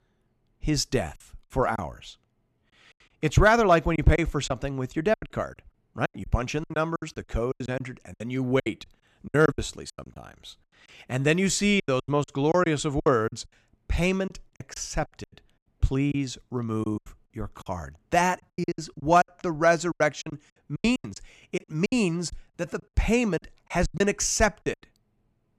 His death. For hours. It's rather like when you pay for something with your debit card, right? You punch in the numbers, the code is entered, and then you wait nervously sometimes. And then you see those most glorious of words payment accepted. Please remove your card. That is what the resurrection means. It means that the payment has been accepted.